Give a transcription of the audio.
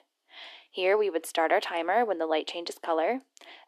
Here we would start our timer when the light changes color